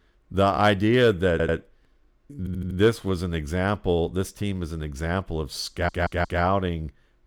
the idea that this was an example, this team is an example of scouting